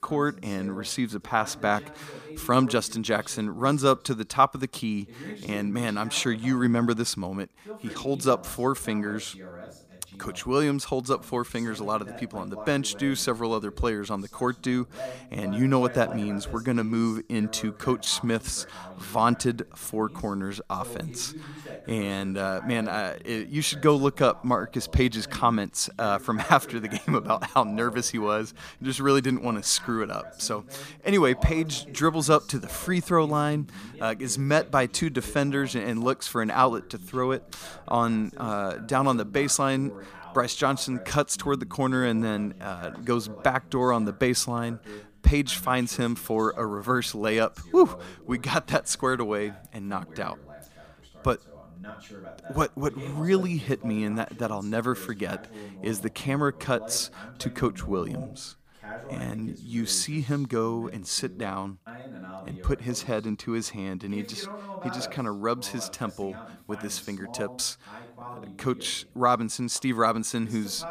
court and receives a pass back. From Justin Jackson runs up to the top of the key, and man, I'm sure you remember this moment. He holds up four fingers. Coach Williams holds up four fingers. A lot of the people on the bench do, several other players on the court do, and you know what that means. We're going to move into Coach Smith's vaunted four corners offense and uh, man uh, it, you should go look up marcus page's comments uh, from after the game about how nervous he was just really didn't want to screw it up so anyway page dribbles up to the free throw line uh, is met by two defenders and looks for an outlet to throw it on uh, down on the baseline bryce johnson cuts toward the corner and then uh, goes back door on the baseline page finds him for a reverse layup Whew, we got that squared away and knocked out what, what really hit me and that, that I'll never forget is the camera cuts to Coach Williams. And you see him go and sit down and put his head into his hand and he just, he just kind of rubs his temple with his fingertips. Uh, coach Robinson, Steve Robinson, who's